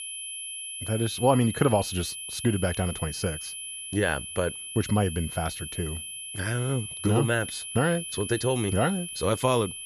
That is well. I mean, you could have also just scooted back down to twenty six. Yeah, but which might have been faster too. I don't know. Google Maps. All right, that's what they told me. All right. So I followed.